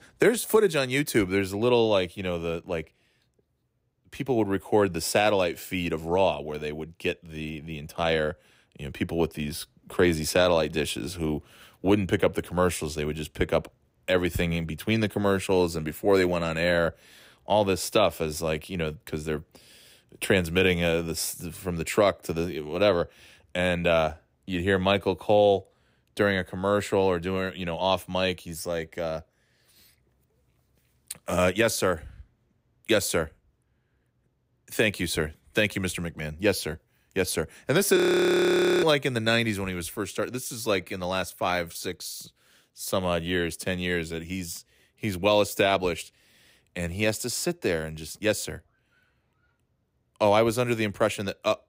there's footage on YouTube. There's a little like you know the like people would record the satellite feed of RAW where they would get the the entire. You know, people with these crazy satellite dishes who wouldn't pick up the commercials; they would just pick up everything in between the commercials and before they went on air. All this stuff is like you know because they're transmitting uh, this from the truck to the whatever, and uh, you'd hear Michael Cole during a commercial or doing you know off mic. He's like, uh, uh, "Yes, sir. Yes, sir. Thank you, sir. Thank you, Mister McMahon. Yes, sir." yes sir and this isn't isn't like in the 90s when he was first started this is like in the last five six some odd years ten years that he's he's well established and he has to sit there and just yes sir oh i was under the impression that